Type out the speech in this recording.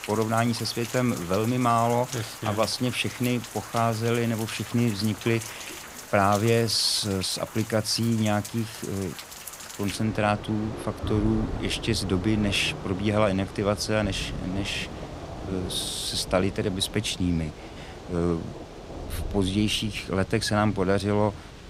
porovnání se světem velmi málo, Jestli. a vlastně všechny pocházely nebo všechny vznikly právě s, s aplikací nějakých koncentrátů, faktorů, mm-hmm. ještě z doby, než probíhala inaktivace a než, než se staly tedy bezpečnými. V pozdějších letech se nám podařilo